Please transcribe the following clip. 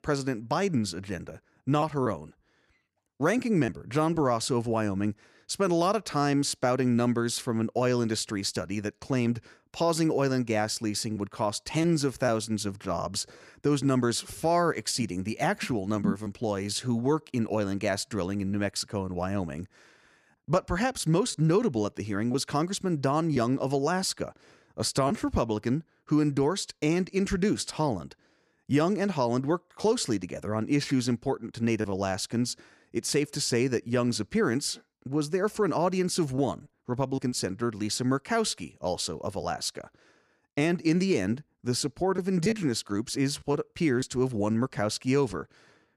President Biden's agenda, not her own. Ranking member John Barrasso of Wyoming spent a lot of time spouting numbers from an oil industry study that claimed pausing oil and gas leasing would cost tens of thousands of jobs, those numbers far exceeding the actual number of employees who work in oil and gas drilling in New Mexico and Wyoming. But perhaps most notable at the hearing was Congressman Don Young of Alaska, a staunch Republican. Who endorsed and introduced Holland? Young and Holland worked closely together on issues important to native Alaskans. It's safe to say that Young's appearance was there for an audience of one Republican Senator Lisa Murkowski, also of Alaska. And in the end, the support of indigenous groups is what appears to have won Murkowski over.